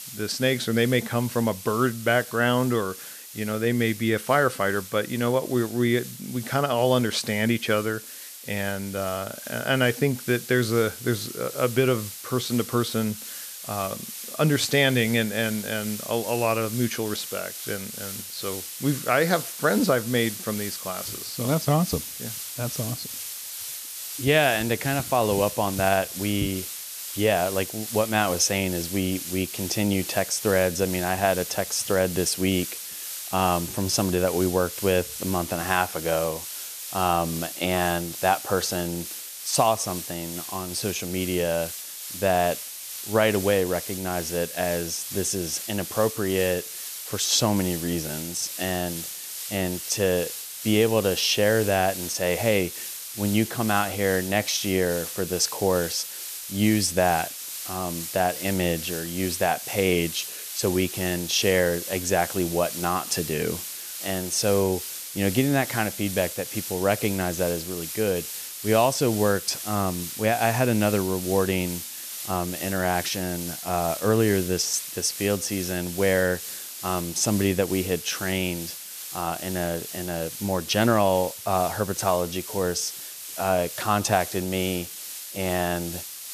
the snakes, or they may come from a bird background, or you know they may be a firefighter. But you know what? We we we kind of all understand each other, and uh, and I think that there's a there's a bit of person to person understanding and and and a, a lot of mutual respect. And and so we I have friends I've made from these classes. So well, that's awesome. Yeah, that's awesome yeah and to kind of follow up on that we yeah like what matt was saying is we we continue text threads i mean i had a text thread this week um, from somebody that we worked with a month and a half ago um, and that person saw something on social media that right away recognized it as this is inappropriate for so many reasons and and to be able to share that and say hey when you come out here next year for this course, use that, um, that image or use that page so we can share exactly what not to do. And so, you know, getting that kind of feedback that people recognize that is really good. We also worked. Um, we, I had another rewarding um, interaction uh, earlier this this field season where um, somebody that we had trained. Uh, in a in a more general uh, herpetology course, uh, contacted me and